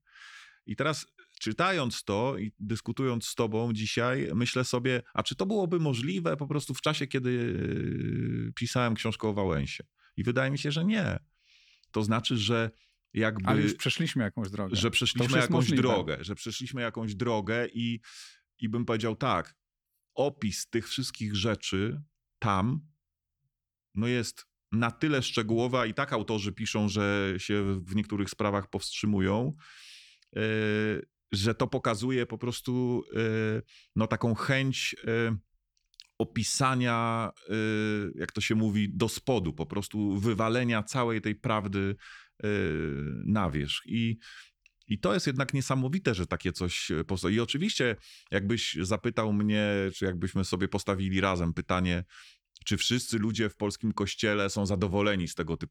I teraz Czytając to i dyskutując z tobą dzisiaj, myślę sobie: A czy to byłoby możliwe po prostu w czasie, kiedy yy, pisałem książkę o Wałęsie? I wydaje mi się, że nie. To znaczy, że jakby. Ale już przeszliśmy jakąś drogę. Że przeszliśmy to jakąś drogę i, i bym powiedział tak. Opis tych wszystkich rzeczy tam no jest na tyle szczegółowa i tak autorzy piszą, że się w niektórych sprawach powstrzymują. Yy, że to pokazuje po prostu no, taką chęć opisania, jak to się mówi, do spodu, po prostu wywalenia całej tej prawdy na wierzch. I, i to jest jednak niesamowite, że takie coś powstało. I oczywiście, jakbyś zapytał mnie, czy jakbyśmy sobie postawili razem pytanie. Czy wszyscy ludzie w polskim kościele są zadowoleni z tego